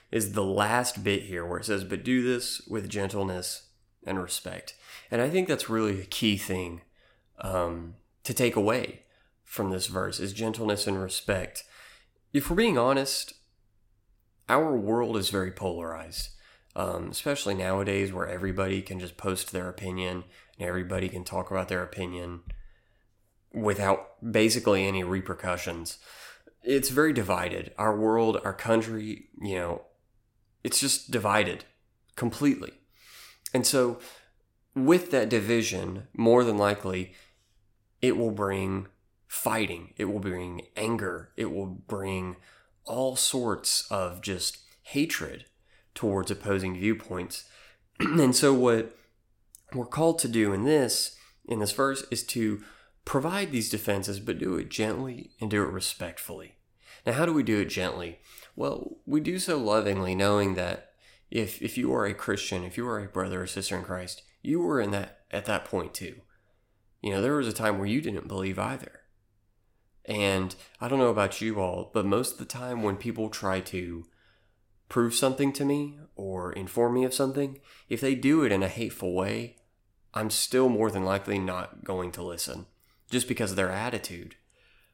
is the last bit here where it says but do this with gentleness and respect and i think that's really a key thing um, to take away from this verse is gentleness and respect if we're being honest our world is very polarized um, especially nowadays where everybody can just post their opinion and everybody can talk about their opinion without basically any repercussions it's very divided our world our country you know it's just divided completely and so with that division more than likely it will bring fighting it will bring anger it will bring all sorts of just hatred towards opposing viewpoints and so what we're called to do in this in this verse is to provide these defenses, but do it gently and do it respectfully. now, how do we do it gently? well, we do so lovingly, knowing that if, if you are a christian, if you are a brother or sister in christ, you were in that at that point too. you know, there was a time where you didn't believe either. and i don't know about you all, but most of the time when people try to prove something to me or inform me of something, if they do it in a hateful way, i'm still more than likely not going to listen just because of their attitude